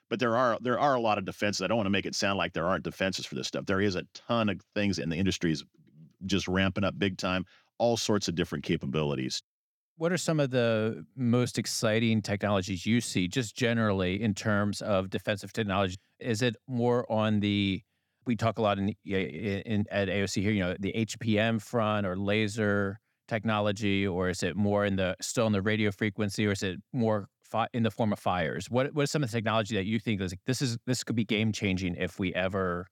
But there are there are a lot of defenses. I don't want to make it sound like there aren't defenses for this stuff. There is a ton of things in the industries, just ramping up big time. All sorts of different capabilities. What are some of the most exciting technologies you see, just generally in terms of defensive technology? Is it more on the we talk a lot in, in, in at AOC here you know the HPM front or laser technology or is it more in the still in the radio frequency or is it more fi- in the form of fires what what is some of the technology that you think is like, this is this could be game changing if we ever